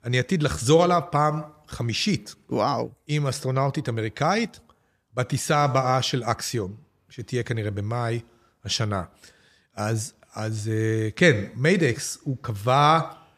אני עתיד לחזור עליו פעם חמישית. וואו. עם אסטרונאוטית אמריקאית. בטיסה הבאה של אקסיום, שתהיה כנראה במאי השנה. אז כן, מיידקס, הוא קבע